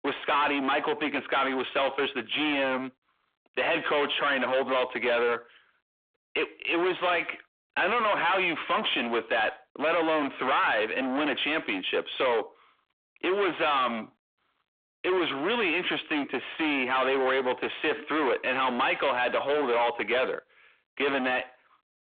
with scotty michael thinking scotty was selfish the gm the head coach trying to hold it all together it, it was like i don't know how you function with that let alone thrive and win a championship so it was um it was really interesting to see how they were able to sift through it and how michael had to hold it all together Given that